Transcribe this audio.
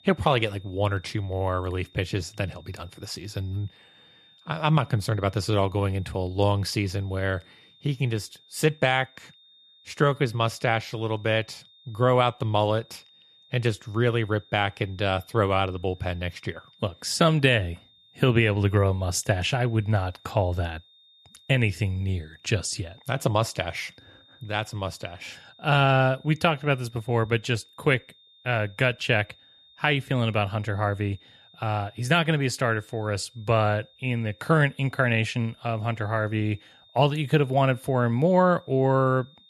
he'll probably get like one or two more relief pitches then he'll be done for the season I, i'm not concerned about this at all going into a long season where he can just sit back stroke his mustache a little bit grow out the mullet and just really rip back and uh, throw out of the bullpen next year look someday he'll be able to grow a mustache i would not call that anything near just yet that's a mustache that's a mustache uh, we talked about this before but just quick uh, gut check how you feeling about hunter harvey uh, he's not going to be a starter for us but in the current incarnation of hunter harvey all that you could have wanted for him more or